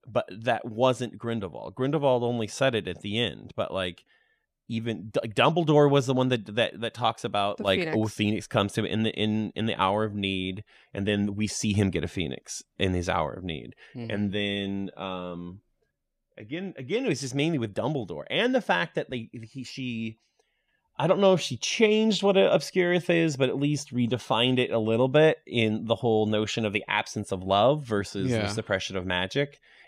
but that wasn't Grindelwald grindelwald only said it at the end but like even like D- Dumbledore was the one that that that talks about the like phoenix. oh phoenix comes to him in the in in the hour of need, and then we see him get a phoenix in his hour of need, mm-hmm. and then um again again it was just mainly with Dumbledore and the fact that they like, she. I don't know if she changed what an Obscurith is, but at least redefined it a little bit in the whole notion of the absence of love versus yeah. the suppression of magic.